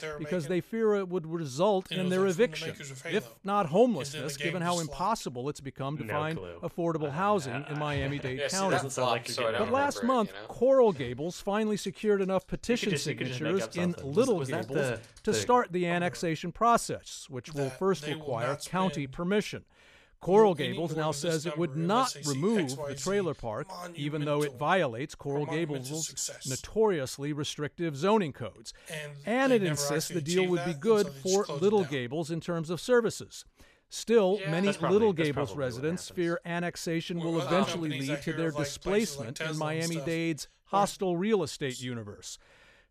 because they fear it would result in their eviction if not homelessness, given how impossible it's become to find affordable housing in Miami Dade County. But last month, Coral Gables finally secured enough petition signatures in Little Gables to start the annexation process, which will first require county permission. Coral Gables now says it would not remove the trailer park, even though it violates Coral Gables' notoriously restrictive zoning codes. And it insists the deal would be good for Little Gables in terms of services. Still, many Little Gables residents fear annexation will eventually lead to their displacement in Miami Dade's hostile real estate universe.